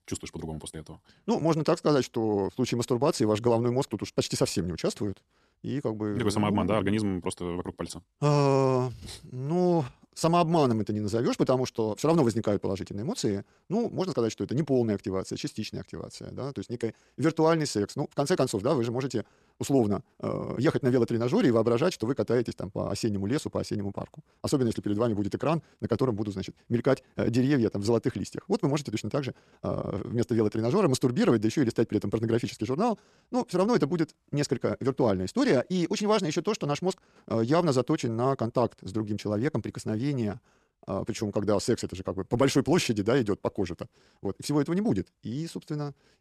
чувствуешь по-другому после этого. Ну, можно так сказать, что в случае мастурбации ваш головной мозг тут уж почти совсем не участвует. И как бы... Такой самообман, да? Организм просто вокруг пальца. Ну, самообманом это не назовешь, потому что все равно возникают положительные эмоции. Ну, можно сказать, что это не полная активация, а частичная активация, да, то есть некий виртуальный секс. Ну, в конце концов, да, вы же можете условно э, ехать на велотренажере и воображать, что вы катаетесь там по осеннему лесу, по осеннему парку. Особенно если перед вами будет экран, на котором будут значит, мелькать э, деревья там, в золотых листьях. Вот вы можете точно так же э, вместо велотренажера мастурбировать, да еще и листать при этом порнографический журнал. Но все равно это будет несколько виртуальная история. И очень важно еще то, что наш мозг явно заточен на контакт с другим человеком, прикосновение. Э, причем, когда секс это же как бы по большой площади да, идет, по коже-то. Вот. и всего этого не будет и собственно